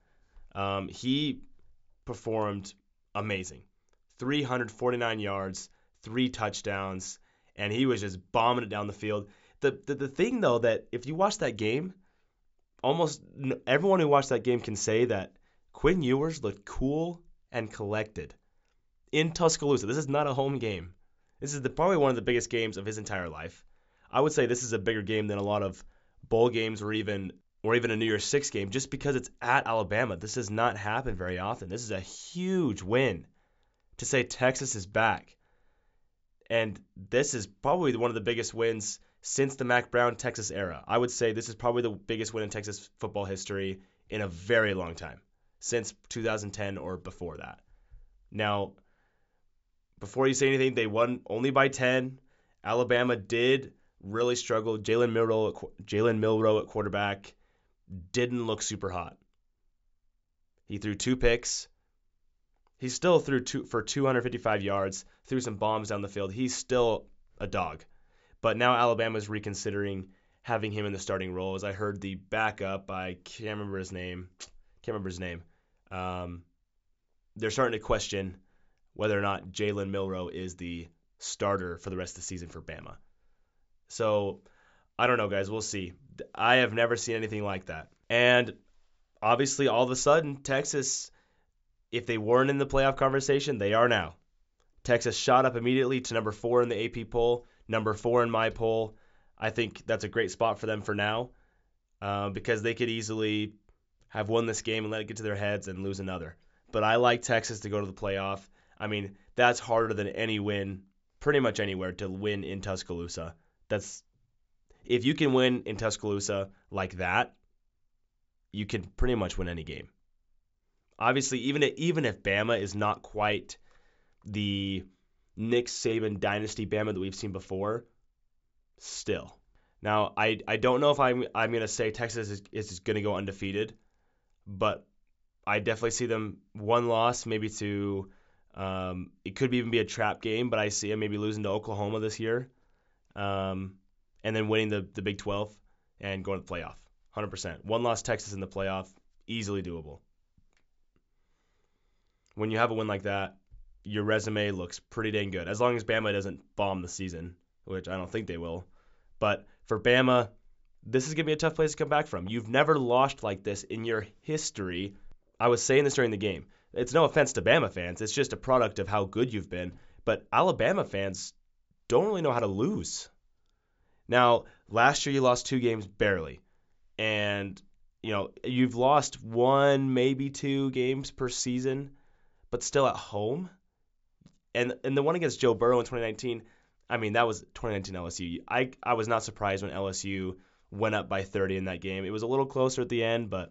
Um, he performed amazing, three hundred forty-nine yards, three touchdowns, and he was just bombing it down the field. The, the the thing though that if you watch that game, almost everyone who watched that game can say that Quinn Ewers looked cool and collected in Tuscaloosa. This is not a home game. This is the, probably one of the biggest games of his entire life. I would say this is a bigger game than a lot of. Bowl games, or even or even a New Year's Six game, just because it's at Alabama, this has not happened very often. This is a huge win to say Texas is back, and this is probably one of the biggest wins since the Mac Brown Texas era. I would say this is probably the biggest win in Texas football history in a very long time since 2010 or before that. Now, before you say anything, they won only by 10. Alabama did. Really struggled. Jalen Milrow at Milrow at quarterback didn't look super hot. He threw two picks. He still threw two for two hundred and fifty five yards, threw some bombs down the field. He's still a dog. But now Alabama's reconsidering having him in the starting role. As I heard the backup, I can't remember his name. Can't remember his name. Um, they're starting to question whether or not Jalen Milrow is the starter for the rest of the season for Bama. So, I don't know, guys. We'll see. I have never seen anything like that. And obviously, all of a sudden, Texas, if they weren't in the playoff conversation, they are now. Texas shot up immediately to number four in the AP poll, number four in my poll. I think that's a great spot for them for now uh, because they could easily have won this game and let it get to their heads and lose another. But I like Texas to go to the playoff. I mean, that's harder than any win, pretty much anywhere, to win in Tuscaloosa. That's, if you can win in Tuscaloosa like that, you can pretty much win any game. Obviously, even if, even if Bama is not quite the Nick Saban dynasty Bama that we've seen before, still. Now, I, I don't know if I'm, I'm going to say Texas is, is going to go undefeated, but I definitely see them one loss, maybe to, um, it could even be a trap game, but I see them maybe losing to Oklahoma this year um and then winning the the Big 12 and going to the playoff. 100%. One loss Texas in the playoff easily doable. When you have a win like that, your resume looks pretty dang good. As long as Bama doesn't bomb the season, which I don't think they will. But for Bama, this is going to be a tough place to come back from. You've never lost like this in your history. I was saying this during the game. It's no offense to Bama fans. It's just a product of how good you've been. But Alabama fans don't really know how to lose now last year you lost two games barely and you know you've lost one maybe two games per season but still at home and and the one against Joe Burrow in 2019 i mean that was 2019 LSU i i was not surprised when LSU went up by 30 in that game it was a little closer at the end but